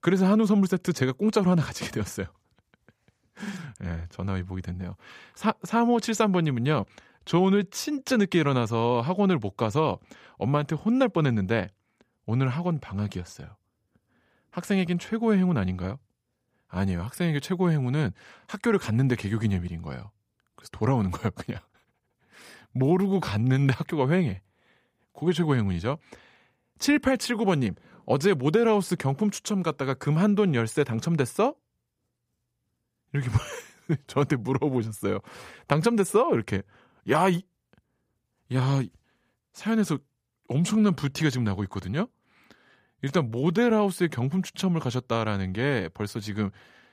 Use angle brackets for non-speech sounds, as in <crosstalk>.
그래서 한우 선물 세트 제가 공짜로 하나 가지게 되었어요. 예, <laughs> 네, 전화 위복이 됐네요. 사, 3573번님은요. 저 오늘 진짜 늦게 일어나서 학원을 못 가서 엄마한테 혼날 뻔했는데 오늘 학원 방학이었어요. 학생에게는 최고의 행운 아닌가요? 아니에요. 학생에게 최고의 행운은 학교를 갔는데 개교기념일인 거예요. 그래서 돌아오는 거예요. 그냥. <laughs> 모르고 갔는데 학교가 휑해. 그게 최고의 행운이죠. 7879번님. 어제 모델하우스 경품 추첨 갔다가 금한돈열세 당첨됐어 이렇게 저한테 물어보셨어요. 당첨됐어 이렇게. 야이 야 사연에서 엄청난 부티가 지금 나고 있거든요. 일단 모델하우스에 경품 추첨을 가셨다라는 게 벌써 지금